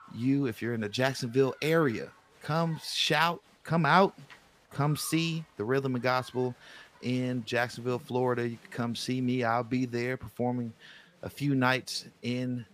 you, if you're in the Jacksonville area, come shout, come out. Come see the rhythm and gospel in Jacksonville, Florida. You can come see me. I'll be there performing a few nights in